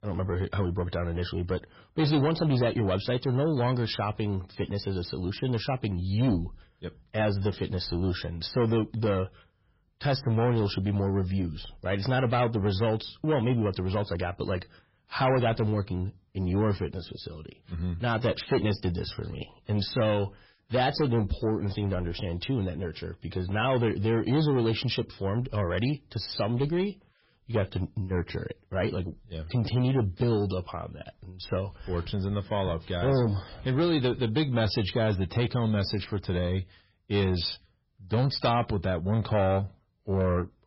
I don't remember how we broke it down initially, but basically once somebody's at your website, they're no longer shopping fitness as a solution. They're shopping you. Yep, as the fitness solution. So the the testimonial should be more reviews, right? It's not about the results, well, maybe about the results I got, but like how I got them working in your fitness facility. Mm-hmm. Not that fitness did this for me. And so that's an important thing to understand too in that nurture because now there there is a relationship formed already to some degree. You got to nurture it, right? Like yeah. continue to build upon that. And So, fortunes in the follow up, guys. Boom. And really, the, the big message, guys, the take home message for today is don't stop with that one call or,